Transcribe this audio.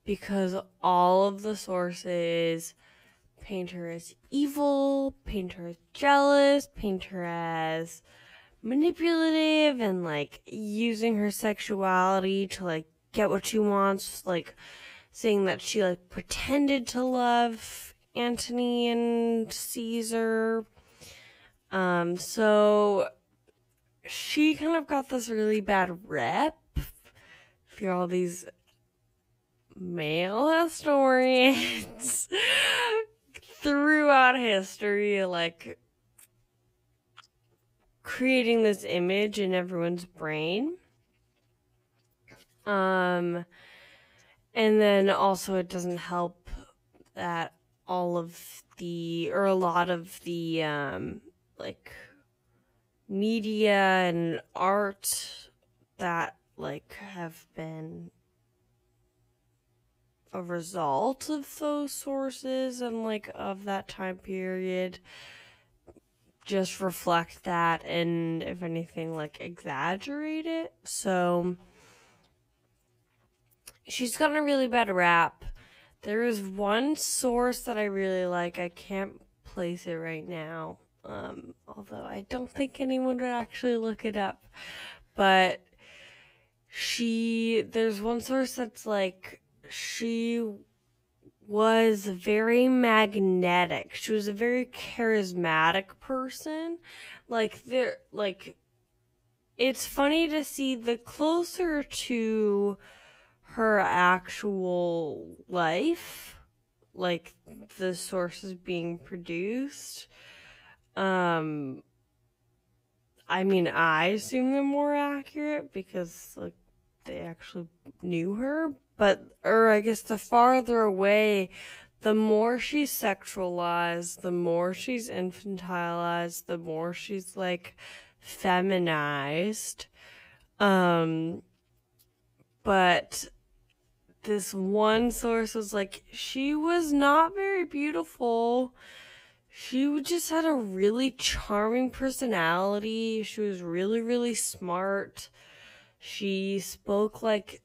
because all of the sources paint her as evil paint her as jealous paint her as manipulative and like using her sexuality to like get what she wants like saying that she like pretended to love antony and caesar um, so she kind of got this really bad rep for all these male historians throughout history like creating this image in everyone's brain um, and then also it doesn't help that all of the or a lot of the um, like media and art that like have been a result of those sources and like of that time period just reflect that and if anything like exaggerate it so she's got a really bad rap there is one source that i really like i can't place it right now um, although i don't think anyone would actually look it up but she there's one source that's like she was very magnetic she was a very charismatic person like there like it's funny to see the closer to her actual life, like the sources being produced, um, I mean, I assume they're more accurate because like they actually knew her, but or I guess the farther away, the more she's sexualized, the more she's infantilized, the more she's like feminized. Um, but this one source was like she was not very beautiful. She just had a really charming personality. She was really really smart. She spoke like